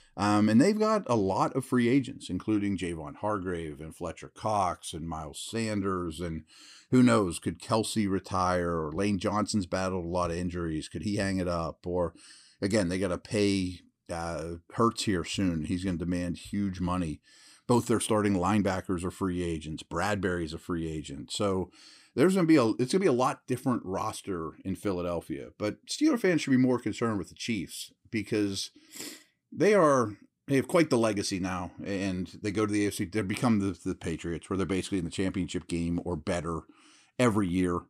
Um, and they've got a lot of free agents, including Javon Hargrave and Fletcher Cox and Miles Sanders. And who knows? Could Kelsey retire? Or Lane Johnson's battled a lot of injuries. Could he hang it up? Or again, they got to pay uh, Hertz here soon. He's going to demand huge money. Both their starting linebackers are free agents. Bradbury is a free agent, so there's going to be a it's going to be a lot different roster in Philadelphia. But Steelers fans should be more concerned with the Chiefs because they are they have quite the legacy now, and they go to the AFC. They become the, the Patriots, where they're basically in the championship game or better every year.